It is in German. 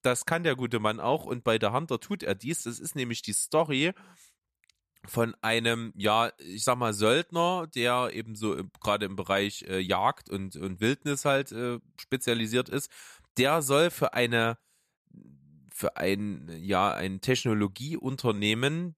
Das kann der gute Mann auch und bei der Hunter tut er dies. Das ist nämlich die Story. Von einem, ja, ich sag mal Söldner, der eben so gerade im Bereich äh, Jagd und, und Wildnis halt äh, spezialisiert ist. Der soll für eine, für ein, ja, ein Technologieunternehmen